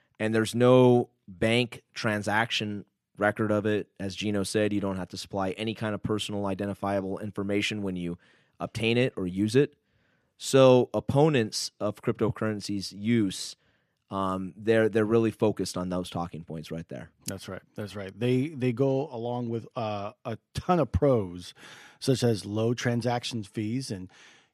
and there's no bank transaction record of it as gino said you don't have to supply any kind of personal identifiable information when you obtain it or use it so opponents of cryptocurrencies use um, they're, they're really focused on those talking points right there that's right that's right they they go along with uh, a ton of pros such as low transaction fees and